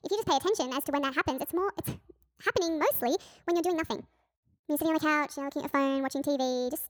if you just pay attention as to when that happens it's more it's happening mostly when you're doing nothing when you're sitting on the couch you know looking at your phone watching tv just